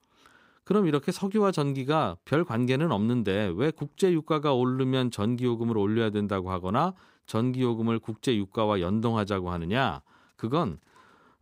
그럼 이렇게 석유와 전기가 별 관계는 없는데 왜 국제유가가 오르면 전기요금을 올려야 된다고 하거나 전기요금을 국제유가와 연동하자고 하느냐? 그건